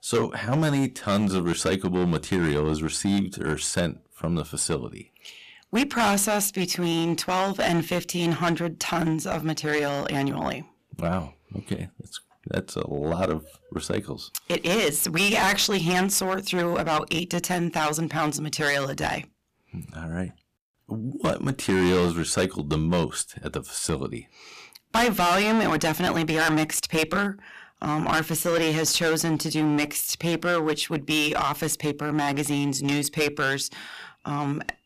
So, how many tons of recyclable material is received or sent from the facility? We process between 12 and 1500 tons of material annually. Wow. Okay. That's great that's a lot of recycles. it is we actually hand sort through about eight to ten thousand pounds of material a day all right what material is recycled the most at the facility. by volume it would definitely be our mixed paper um, our facility has chosen to do mixed paper which would be office paper magazines newspapers um,